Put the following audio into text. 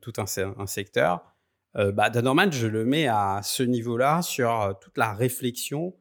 tout un, un secteur. Euh, bah, Norman, je le mets à ce niveau-là sur euh, toute la réflexion